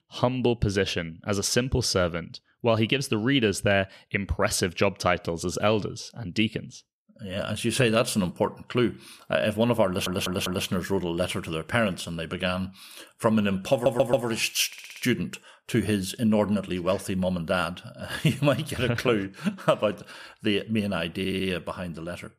humble position as a simple servant. While he gives the readers their impressive job titles as elders and deacons. Yeah, as you say, that's an important clue. Uh, if one of our listeners wrote a letter to their parents and they began from an impoverished student to his inordinately wealthy mum and dad, uh, you might get a clue about the main idea behind the letter.